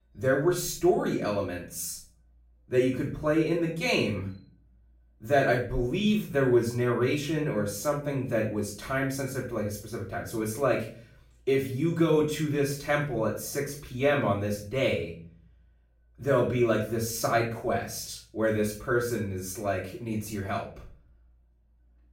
there were story elements that you could play in the game. That I believe there was narration or something that was time sensitive to like a specific time. So it's like if you go to this temple at 6 p.m on this day there'll be like this side quest where this person is like needs your help